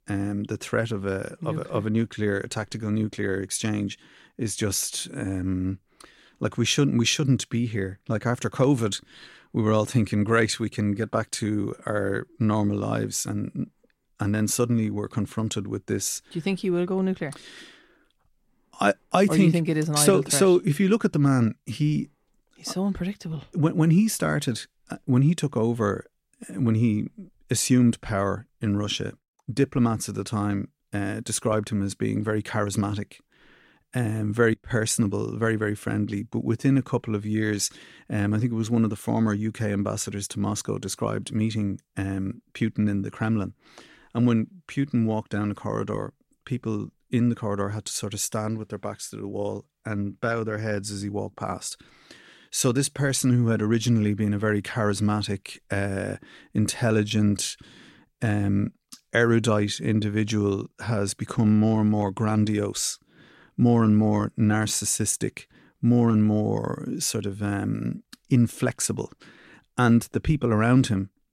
the threat of a of, nuclear. A, of a nuclear a tactical nuclear exchange is just um, like we shouldn't we shouldn't be here. Like after COVID, we were all thinking, "Great, we can get back to our normal lives," and and then suddenly we're confronted with this. Do you think he will go nuclear? I I or think, you think it is an idle so. Threat? So if you look at the man, he he's so unpredictable. Uh, when when he started, uh, when he took over, uh, when he. Assumed power in Russia. Diplomats at the time uh, described him as being very charismatic, um, very personable, very very friendly. But within a couple of years, um, I think it was one of the former UK ambassadors to Moscow described meeting um, Putin in the Kremlin, and when Putin walked down the corridor, people in the corridor had to sort of stand with their backs to the wall and bow their heads as he walked past. So, this person who had originally been a very charismatic, uh, intelligent, um, erudite individual has become more and more grandiose, more and more narcissistic, more and more sort of um, inflexible. And the people around him,